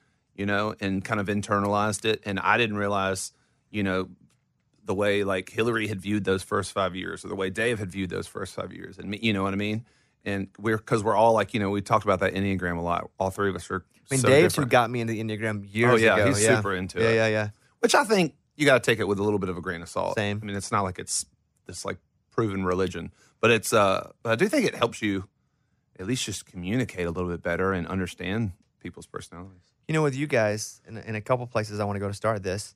you know and kind of internalized it and i didn't realize you know the way like hillary had viewed those first five years or the way dave had viewed those first five years and me, you know what i mean and we're because we're all like you know we talked about that enneagram a lot. All three of us are. I mean, so Dave who got me into the enneagram years. Oh yeah, ago. he's yeah. super into yeah, it. Yeah, yeah. yeah. Which I think you got to take it with a little bit of a grain of salt. Same. I mean, it's not like it's this like proven religion, but it's. But uh, I do think it helps you at least just communicate a little bit better and understand people's personalities. You know, with you guys in, in a couple places, I want to go to start this.